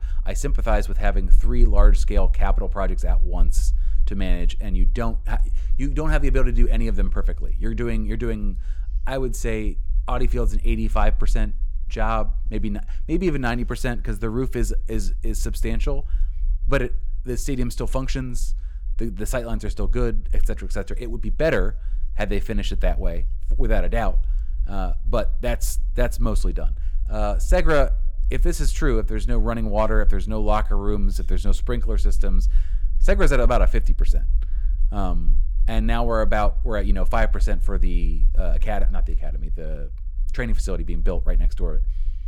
I sympathize with having three large scale capital projects at once. To manage and you don't you don't have the ability to do any of them perfectly. You're doing you're doing, I would say Audi Fields an 85% job, maybe not, maybe even 90%, because the roof is is is substantial, but it, the stadium still functions, the the sight lines are still good, et cetera, et cetera. It would be better had they finished it that way, without a doubt. Uh, but that's that's mostly done. Uh Segra, if this is true, if there's no running water, if there's no locker rooms, if there's no sprinkler systems, Segra at about a fifty percent, um, and now we're about we're at you know five percent for the uh, academy. Not the academy, the training facility being built right next door. So I